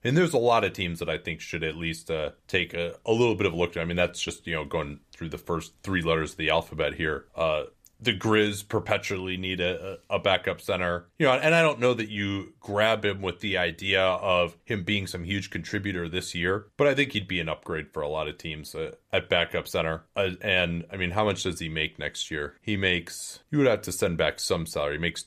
and there's a lot of teams that i think should at least uh take a, a little bit of a look i mean that's just you know going through the first three letters of the alphabet here uh the grizz perpetually need a, a backup center you know and i don't know that you grab him with the idea of him being some huge contributor this year but i think he'd be an upgrade for a lot of teams uh, at backup center uh, and i mean how much does he make next year he makes you would have to send back some salary he makes